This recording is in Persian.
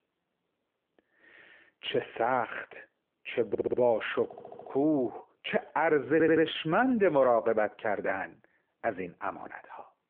چه سخت چه با شکوه چه ارزشمند مراقبت کردن از این امانت ها